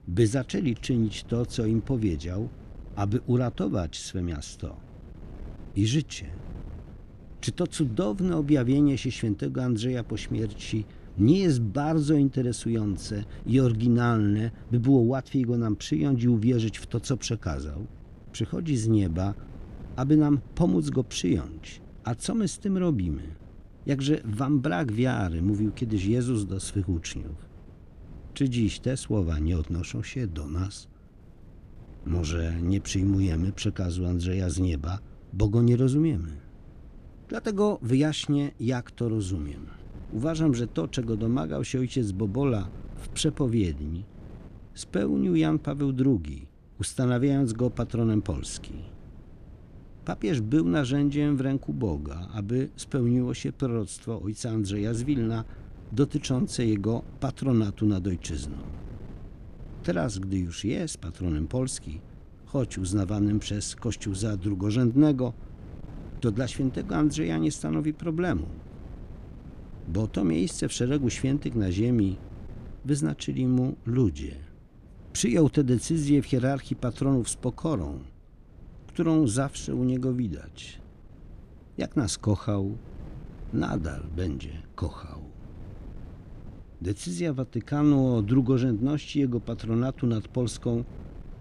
by zaczęli czynić to, co im powiedział, aby uratować swe miasto i życie. Czy to cudowne objawienie się świętego Andrzeja po śmierci nie jest bardzo interesujące i oryginalne, by było łatwiej Go nam przyjąć i uwierzyć w to, co przekazał? Przychodzi z nieba, aby nam pomóc Go przyjąć. A co my z tym robimy? Jakże wam brak wiary, mówił kiedyś Jezus do swych uczniów. Czy dziś te słowa nie odnoszą się do nas? Może nie przyjmujemy przekazu Andrzeja z nieba, bo go nie rozumiemy. Dlatego wyjaśnię, jak to rozumiem. Uważam, że to, czego domagał się ojciec Bobola w przepowiedni, spełnił Jan Paweł II, ustanawiając go patronem Polski. Papież był narzędziem w ręku Boga, aby spełniło się proroctwo ojca Andrzeja z Wilna dotyczące jego patronatu nad ojczyzną. Teraz, gdy już jest patronem Polski, choć uznawanym przez Kościół za drugorzędnego, to dla świętego Andrzeja nie stanowi problemu, bo to miejsce w szeregu świętych na ziemi wyznaczyli mu ludzie. Przyjął tę decyzję w hierarchii patronów z pokorą, którą zawsze u niego widać. Jak nas kochał, nadal będzie kochał. Decyzja Watykanu o drugorzędności jego patronatu nad Polską